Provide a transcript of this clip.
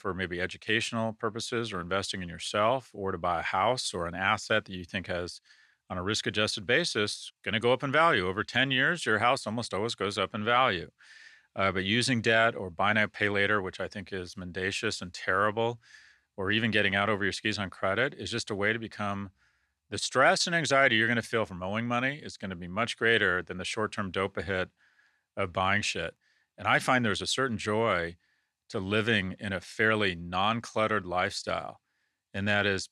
maybe educational purposes or investing in yourself or to buy a house or an asset that you think has on a risk adjusted basis going to go up in value. Over 10 years, your house almost always goes up in value. Uh, but using debt or buy now, pay later, which I think is mendacious and terrible, or even getting out over your skis on credit is just a way to become. The stress and anxiety you're going to feel from owing money is going to be much greater than the short term dopa hit of buying shit. And I find there's a certain joy to living in a fairly non cluttered lifestyle. And that is